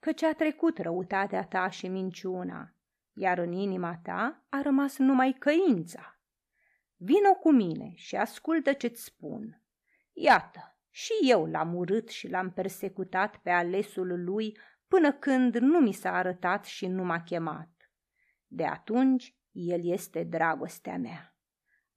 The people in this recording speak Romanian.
că ce-a trecut răutatea ta și minciuna, iar în inima ta a rămas numai căința. Vino cu mine și ascultă ce-ți spun. Iată, și eu l-am urât și l-am persecutat pe alesul lui până când nu mi s-a arătat și nu m-a chemat. De atunci, el este dragostea mea.